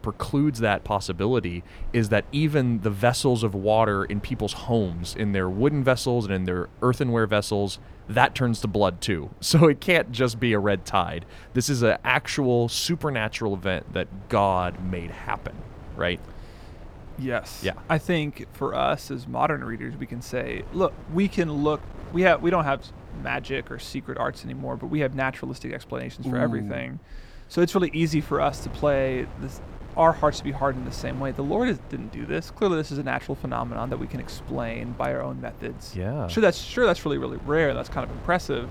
precludes that possibility is that even the vessels of water in people's homes in their wooden vessels and in their earthenware vessels that turns to blood too so it can't just be a red tide this is an actual supernatural event that god made happen right yes yeah i think for us as modern readers we can say look we can look we have we don't have magic or secret arts anymore but we have naturalistic explanations for Ooh. everything so it's really easy for us to play this; our hearts to be hardened in the same way. The Lord is, didn't do this. Clearly, this is a natural phenomenon that we can explain by our own methods. Yeah, sure. That's sure. That's really, really rare. and That's kind of impressive